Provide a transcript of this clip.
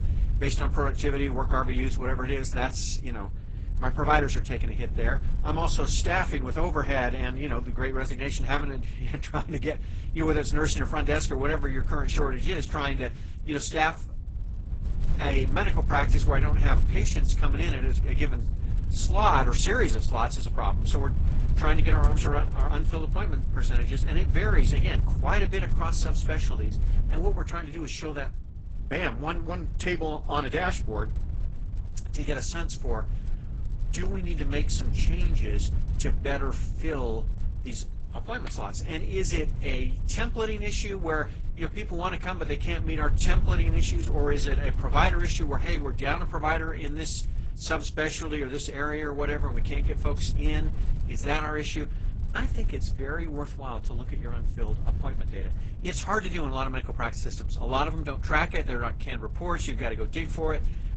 based on productivity, work RVUs, whatever it is, that's, you know, my providers are taking a hit there i'm also staffing with overhead and you know the great resignation having it you know, trying to get you know whether it's nursing or front desk or whatever your current shortage is trying to you know staff a medical practice where i don't have patients coming in at a given slot or series of slots is a problem so we're trying to get our arms around our unfilled appointment percentages and it varies again quite a bit across subspecialties and what we're trying to do is show that bam one one table on a dashboard to get a sense for do we need to make some changes to better fill these appointment slots and is it a templating issue where you know people want to come but they can't meet our templating issues or is it a provider issue where hey we're down a provider in this subspecialty or this area or whatever and we can't get folks in is that our issue i think it's very worthwhile to look at your unfilled appointment data it's hard to do in a lot of medical practice systems a lot of them don't track it they're not canned reports you've got to go dig for it